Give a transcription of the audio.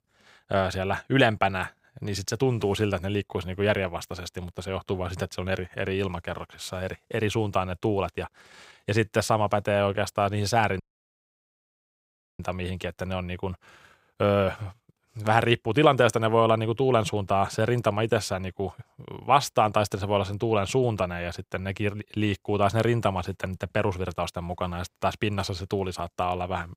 siellä ylempänä niin sitten se tuntuu siltä, että ne liikkuisi niinku järjenvastaisesti, mutta se johtuu vain siitä, että se on eri, eri ilmakerroksissa, eri, eri suuntaan ne tuulet. Ja, ja sitten sama pätee oikeastaan niihin säärintämiihinkin, että ne on niinku, öö, vähän riippuu tilanteesta, ne voi olla niinku tuulen suuntaa, se rintama itsessään niinku vastaan, tai sitten se voi olla sen tuulen suuntainen, ja sitten nekin liikkuu, tai ne rintama sitten niiden perusvirtausten mukana, ja sitten taas pinnassa se tuuli saattaa olla vähän